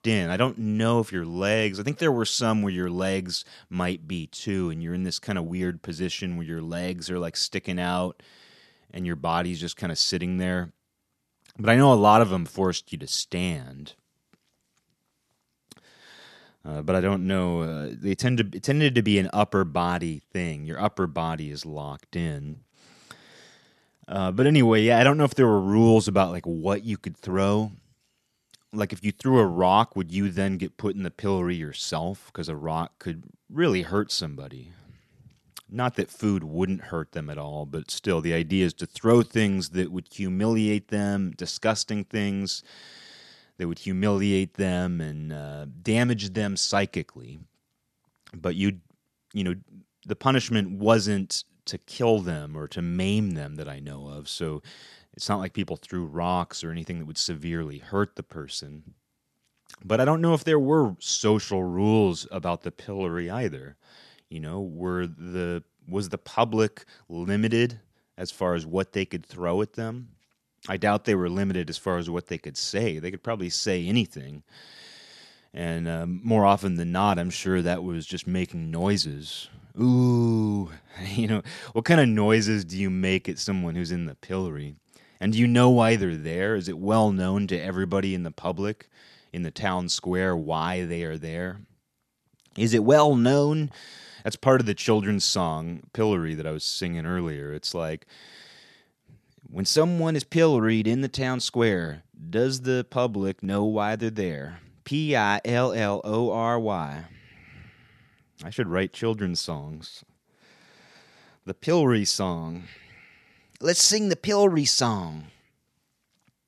in. I don't know if your legs. I think there were some where your legs might be too, and you're in this kind of weird position where your legs are like sticking out, and your body's just kind of sitting there. But I know a lot of them forced you to stand. Uh, but I don't know. Uh, they tend to tended to be an upper body thing. Your upper body is locked in. Uh, but anyway, yeah, I don't know if there were rules about, like, what you could throw. Like, if you threw a rock, would you then get put in the pillory yourself? Because a rock could really hurt somebody. Not that food wouldn't hurt them at all, but still, the idea is to throw things that would humiliate them, disgusting things that would humiliate them and uh, damage them psychically. But you'd, you know, the punishment wasn't to kill them or to maim them that I know of so it's not like people threw rocks or anything that would severely hurt the person but i don't know if there were social rules about the pillory either you know were the was the public limited as far as what they could throw at them i doubt they were limited as far as what they could say they could probably say anything and uh, more often than not i'm sure that was just making noises Ooh, you know, what kind of noises do you make at someone who's in the pillory? And do you know why they're there? Is it well known to everybody in the public in the town square why they are there? Is it well known? That's part of the children's song, Pillory, that I was singing earlier. It's like, when someone is pilloried in the town square, does the public know why they're there? P I L L O R Y. I should write children's songs. The pillory song. Let's sing the pillory song. Uh,